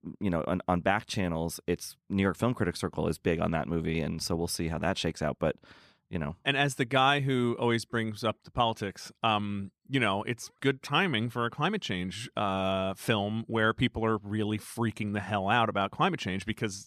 you know, on, on back channels, it's New York Film Critics Circle is big on that movie, and so we'll see how that shakes out. But you know, and as the guy who always brings up the politics, um, you know, it's good timing for a climate change uh, film where people are really freaking the hell out about climate change because,